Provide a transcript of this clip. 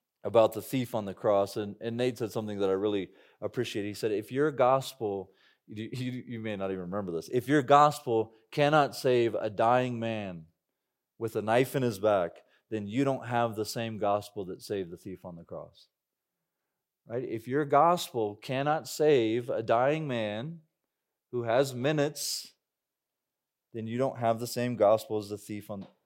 about the thief on the cross, and, and Nate said something that I really appreciate. He said, "If your gospel," you may not even remember this if your gospel cannot save a dying man with a knife in his back then you don't have the same gospel that saved the thief on the cross right if your gospel cannot save a dying man who has minutes then you don't have the same gospel as the thief on